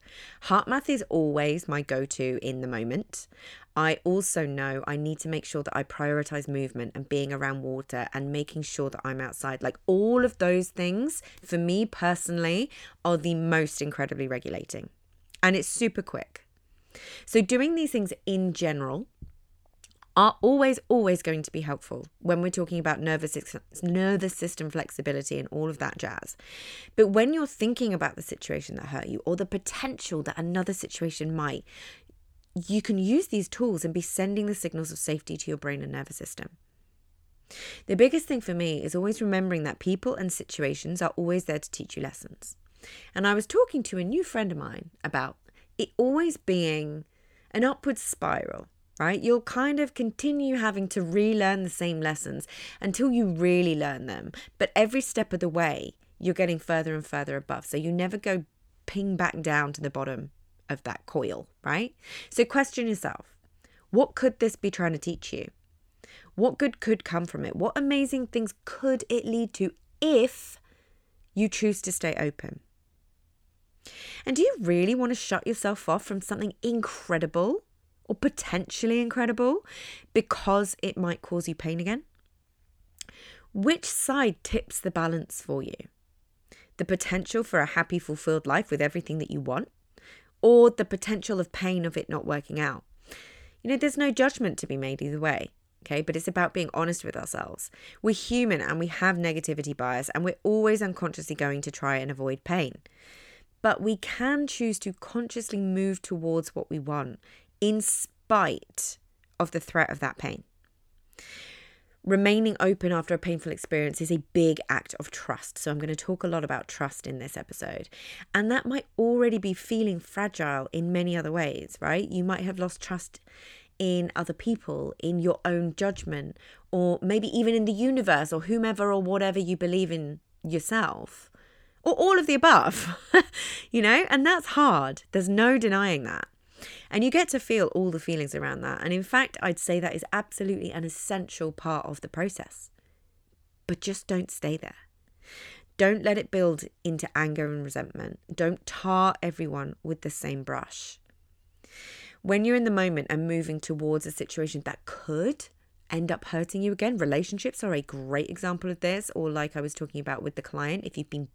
Heart math is always my go to in the moment. I also know I need to make sure that I prioritize movement and being around water and making sure that I'm outside. Like all of those things, for me personally, are the most incredibly regulating. And it's super quick. So doing these things in general are always always going to be helpful when we're talking about nervous nervous system flexibility and all of that jazz but when you're thinking about the situation that hurt you or the potential that another situation might you can use these tools and be sending the signals of safety to your brain and nervous system the biggest thing for me is always remembering that people and situations are always there to teach you lessons and i was talking to a new friend of mine about it always being an upward spiral, right? You'll kind of continue having to relearn the same lessons until you really learn them. But every step of the way, you're getting further and further above. So you never go ping back down to the bottom of that coil, right? So question yourself what could this be trying to teach you? What good could come from it? What amazing things could it lead to if you choose to stay open? And do you really want to shut yourself off from something incredible or potentially incredible because it might cause you pain again? Which side tips the balance for you? The potential for a happy, fulfilled life with everything that you want or the potential of pain of it not working out? You know, there's no judgment to be made either way, okay? But it's about being honest with ourselves. We're human and we have negativity bias and we're always unconsciously going to try and avoid pain. But we can choose to consciously move towards what we want in spite of the threat of that pain. Remaining open after a painful experience is a big act of trust. So, I'm going to talk a lot about trust in this episode. And that might already be feeling fragile in many other ways, right? You might have lost trust in other people, in your own judgment, or maybe even in the universe or whomever or whatever you believe in yourself. Or all of the above, you know, and that's hard. There's no denying that. And you get to feel all the feelings around that. And in fact, I'd say that is absolutely an essential part of the process. But just don't stay there, don't let it build into anger and resentment. Don't tar everyone with the same brush. When you're in the moment and moving towards a situation that could, End up hurting you again. Relationships are a great example of this. Or, like I was talking about with the client, if you've been